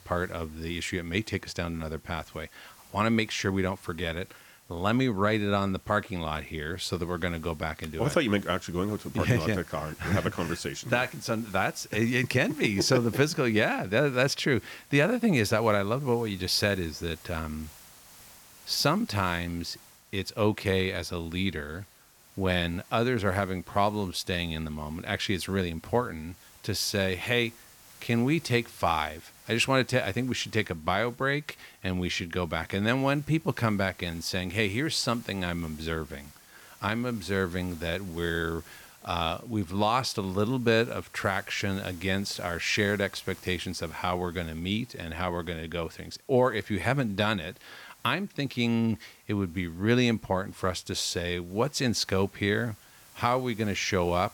part of the issue. It may take us down another pathway. I want to make sure we don't forget it. Let me write it on the parking lot here, so that we're going to go back and do well, it. I thought you meant actually going out to the parking yeah, yeah. lot, to have a conversation. that can so that's it, it can be. So the physical, yeah, that, that's true. The other thing is that what I loved about what you just said is that um, sometimes it's okay as a leader when others are having problems staying in the moment. Actually, it's really important to say, hey can we take five i just want to i think we should take a bio break and we should go back and then when people come back in saying hey here's something i'm observing i'm observing that we're uh, we've lost a little bit of traction against our shared expectations of how we're going to meet and how we're going to go things or if you haven't done it i'm thinking it would be really important for us to say what's in scope here how are we going to show up